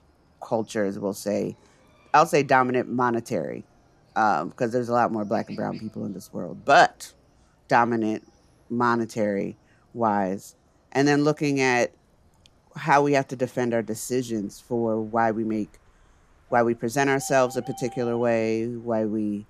cultures we'll say i'll say dominant monetary because um, there's a lot more black and brown people in this world but dominant monetary wise and then looking at how we have to defend our decisions for why we make why we present ourselves a particular way why we